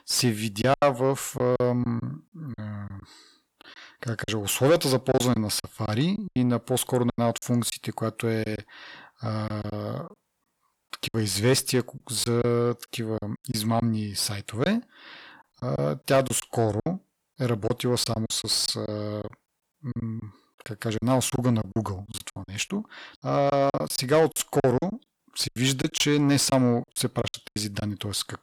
се видя в. Ам, ам, как да кажа, условията за ползване на сафари и на по-скоро на една от функциите, която е а, такива известия за такива измамни сайтове, а, тя доскоро е работила само с а, как кажа, една услуга на Google за това нещо. А сега отскоро се вижда, че не само се праща тези данни, т.е.